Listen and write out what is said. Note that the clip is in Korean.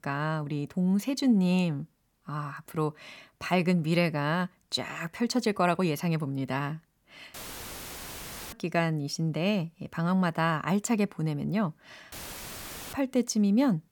우리 동세준님 아, 앞으로 밝은 미래가 쫙 펼쳐질 거라고 예상해 봅니다. 방학기간이신데, 방학마다 알차게 보내면요. 졸업할 때쯤이면,